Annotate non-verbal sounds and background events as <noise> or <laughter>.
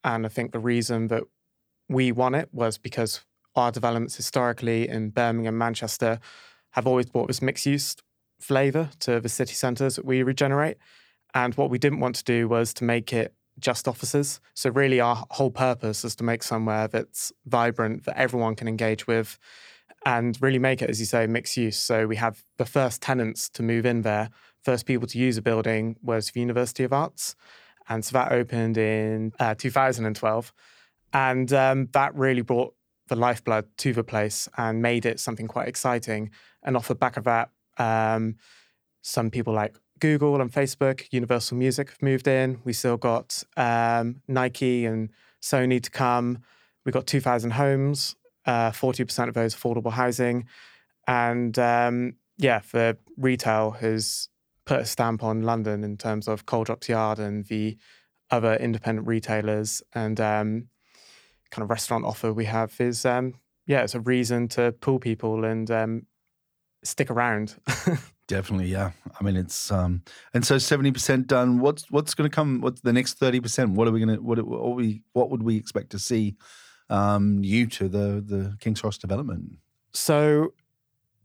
And I think the reason that we won it was because. Our developments historically in Birmingham, Manchester have always brought this mixed use flavor to the city centers that we regenerate. And what we didn't want to do was to make it just offices. So, really, our whole purpose is to make somewhere that's vibrant, that everyone can engage with, and really make it, as you say, mixed use. So, we have the first tenants to move in there, first people to use a building was the University of Arts. And so that opened in uh, 2012. And um, that really brought the lifeblood to the place and made it something quite exciting. And off the back of that, um, some people like Google and Facebook, Universal Music have moved in. We still got um, Nike and Sony to come. We got two thousand homes, forty uh, percent of those affordable housing. And um, yeah, the retail has put a stamp on London in terms of Coldrops Yard and the other independent retailers and. Um, Kind of restaurant offer we have is um yeah, it's a reason to pull people and um, stick around. <laughs> Definitely, yeah. I mean, it's um and so seventy percent done. What's what's going to come? What's the next thirty percent? What are we gonna? What are we what would we expect to see? You um, to the the Kings Cross development. So,